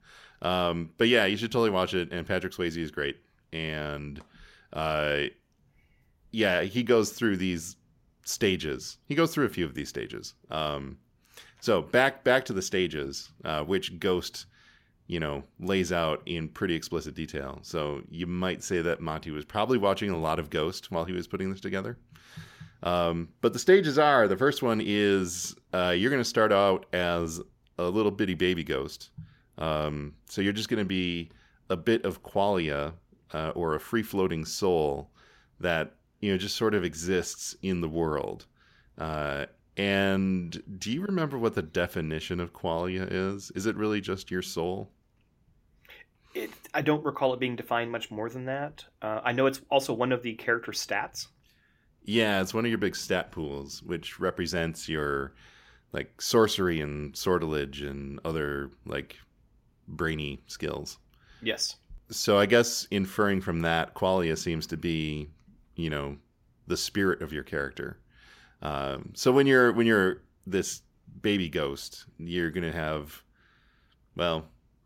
Um, but yeah, you should totally watch it. And Patrick Swayze is great. And uh, yeah, he goes through these stages. He goes through a few of these stages. Um, so back back to the stages, uh, which Ghost, you know, lays out in pretty explicit detail. So you might say that Monty was probably watching a lot of Ghost while he was putting this together. Um, but the stages are: the first one is uh, you're going to start out as a little bitty baby ghost. Um, so you're just going to be a bit of qualia, uh, or a free-floating soul that you know just sort of exists in the world. Uh, and do you remember what the definition of qualia is? Is it really just your soul? It. I don't recall it being defined much more than that. Uh, I know it's also one of the character stats. Yeah, it's one of your big stat pools, which represents your like sorcery and sortilege and other like brainy skills yes so i guess inferring from that qualia seems to be you know the spirit of your character um so when you're when you're this baby ghost you're gonna have well